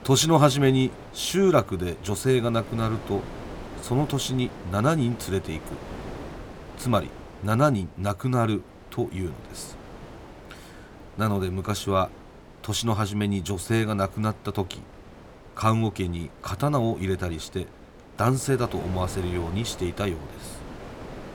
年の初めに集落で女性が亡くなるとその年に7人連れていくつまり7人亡くなるというのですなので昔は年の初めに女性が亡くなった時棺護けに刀を入れたりして男性だと思わせるようにしていたようです